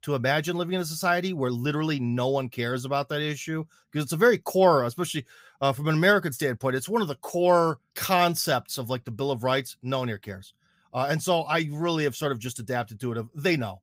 to imagine living in a society where literally no one cares about that issue because it's a very core, especially uh, from an American standpoint, it's one of the core concepts of like the Bill of Rights. No one here cares, uh, and so I really have sort of just adapted to it. of They know,